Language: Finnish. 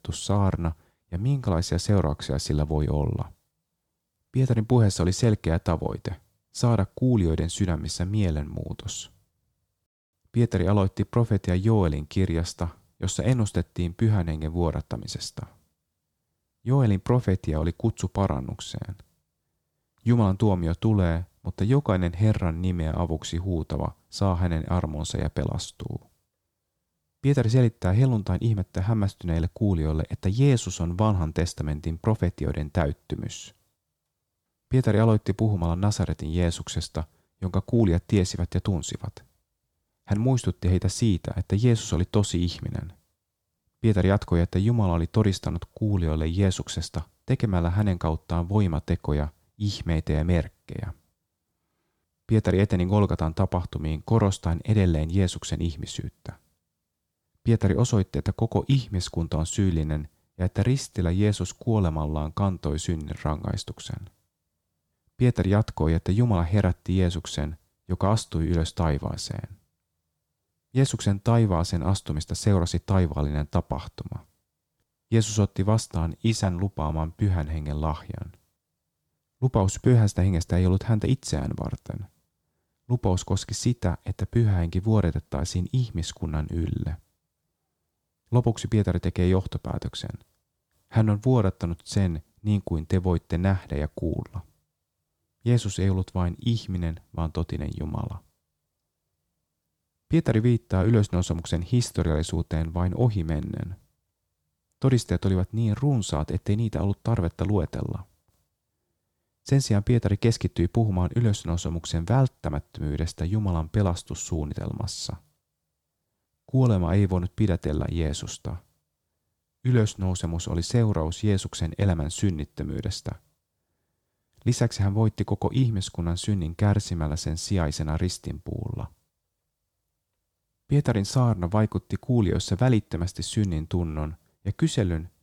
saarna ja minkälaisia seurauksia sillä voi olla. Pietarin puheessa oli selkeä tavoite, saada kuulijoiden sydämissä mielenmuutos. Pietari aloitti profetia Joelin kirjasta, jossa ennustettiin pyhän hengen vuodattamisesta. Joelin profetia oli kutsu parannukseen. Jumalan tuomio tulee, mutta jokainen Herran nimeä avuksi huutava saa hänen armonsa ja pelastuu. Pietari selittää helluntain ihmettä hämmästyneille kuulijoille, että Jeesus on vanhan testamentin profetioiden täyttymys. Pietari aloitti puhumalla Nasaretin Jeesuksesta, jonka kuulijat tiesivät ja tunsivat. Hän muistutti heitä siitä, että Jeesus oli tosi ihminen. Pietari jatkoi, että Jumala oli todistanut kuulijoille Jeesuksesta tekemällä hänen kauttaan voimatekoja, ihmeitä ja merkkejä. Pietari eteni Golgatan tapahtumiin korostaen edelleen Jeesuksen ihmisyyttä. Pietari osoitti, että koko ihmiskunta on syyllinen ja että ristillä Jeesus kuolemallaan kantoi synnin rangaistuksen. Pietari jatkoi, että Jumala herätti Jeesuksen, joka astui ylös taivaaseen. Jeesuksen taivaaseen astumista seurasi taivaallinen tapahtuma. Jeesus otti vastaan isän lupaamaan pyhän hengen lahjan. Lupaus pyhästä hengestä ei ollut häntä itseään varten. Lupaus koski sitä, että pyhä henki vuodetettaisiin ihmiskunnan ylle. Lopuksi Pietari tekee johtopäätöksen. Hän on vuodattanut sen niin kuin te voitte nähdä ja kuulla. Jeesus ei ollut vain ihminen, vaan totinen Jumala. Pietari viittaa ylösnousemuksen historiallisuuteen vain ohimennen. Todisteet olivat niin runsaat, ettei niitä ollut tarvetta luetella. Sen sijaan Pietari keskittyi puhumaan ylösnousemuksen välttämättömyydestä Jumalan pelastussuunnitelmassa. Kuolema ei voinut pidätellä Jeesusta. Ylösnousemus oli seuraus Jeesuksen elämän synnittömyydestä. Lisäksi hän voitti koko ihmiskunnan synnin kärsimällä sen sijaisena ristinpuulla. Pietarin saarna vaikutti kuulijoissa välittömästi synnin tunnon ja kyselyn,